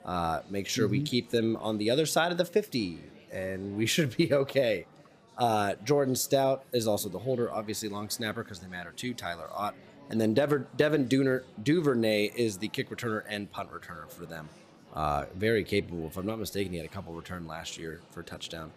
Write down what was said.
make sure mm-hmm. we keep them on the other side of the fifty, and we should be okay. Uh, Jordan Stout is also the holder, obviously long snapper because they matter too. Tyler Ott. And then Dever, Devin Dooner, Duvernay is the kick returner and punt returner for them. Uh, very capable. If I'm not mistaken, he had a couple return last year for touchdown.